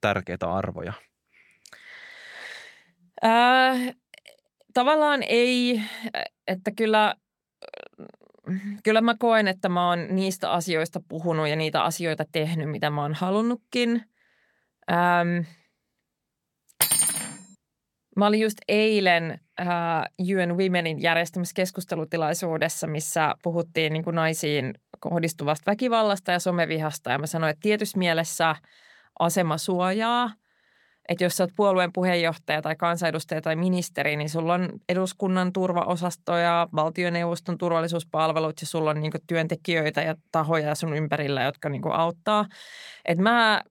tärkeitä arvoja? Äh, tavallaan ei, että kyllä, kyllä mä koen, että mä oon niistä asioista puhunut ja niitä asioita tehnyt, mitä mä oon halunnutkin. Ähm, mä olin just eilen... Uh, UN Womenin järjestämiskeskustelutilaisuudessa, missä puhuttiin niin kuin naisiin kohdistuvasta väkivallasta ja somevihasta. Ja mä sanoin, että tietyssä mielessä asema suojaa. Että jos sä oot puolueen puheenjohtaja tai kansanedustaja tai ministeri, niin sulla on eduskunnan turvaosastoja, valtioneuvoston turvallisuuspalvelut, ja sulla on niin työntekijöitä ja tahoja sun ympärillä, jotka niin auttaa. Et mä